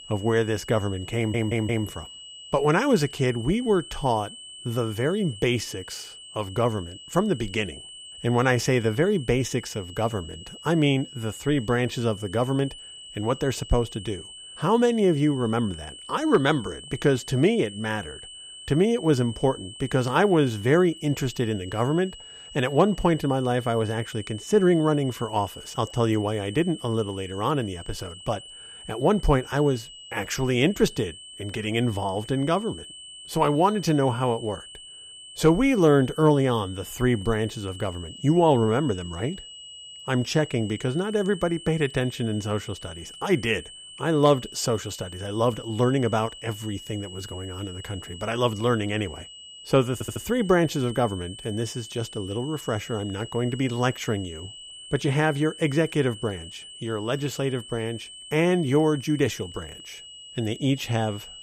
of where this government came from. But when I was a kid, we were taught the very basics of government from the beginning. And when I say the very basics of government, I mean the three branches of the government and what they're supposed to do. How many of you remember that? I remember it because to me it mattered. To me it was important because I was very interested in the government. And at one point in my life, I was actually considering running for office. I'll tell you why I didn't a little later on in the episode. But at one point, I was actually interested in getting involved in government. So I wanted to know how it worked. So, we learned early on the three branches of government. You all remember them, right? I'm checking because not everybody paid attention in social studies. I did. I loved social studies. I loved learning about everything that was going on in the country, but I loved learning anyway. So, the three branches of government, and this is just a little refresher, I'm not going to be lecturing you, but you have your executive branch, your legislative branch, and your judicial branch. And they each have